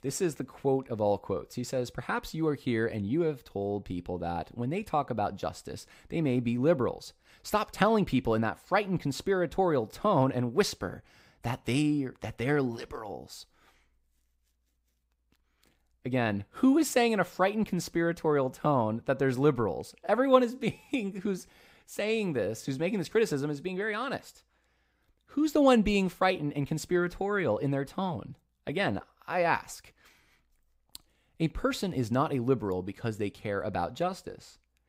This is the quote of all quotes. He says, "Perhaps you are here and you have told people that when they talk about justice, they may be liberals. Stop telling people in that frightened conspiratorial tone and whisper that they are, that they 're liberals. Again, who is saying in a frightened conspiratorial tone that there 's liberals? Everyone is being, who's saying this, who 's making this criticism is being very honest. Who's the one being frightened and conspiratorial in their tone? Again, I ask. A person is not a liberal because they care about justice.